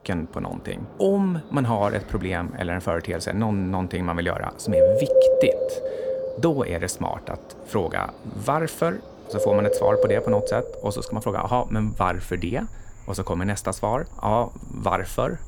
på någonting. Om man har ett problem eller en företeelse, någonting man vill göra som är viktigt, då är det smart att fråga varför, och så får man ett svar på det på något sätt, och så ska man fråga, ja, men varför det? Och så kommer nästa svar, ja, varför?